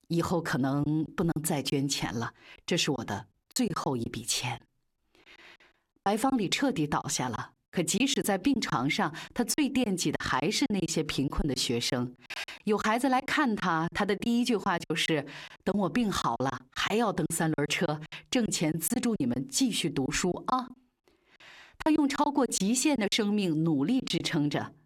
，以后可能不能再捐钱了，这是我的最后一笔钱。”白芳礼彻底倒下了。可即使在病床上，他最惦记的还是那些贫困的学生。有孩子来看他，他的第一句话就是：“等我病好了，还要蹬三轮车挣钱资助你们继续读书啊！”他用超过极限的生命努力支撑着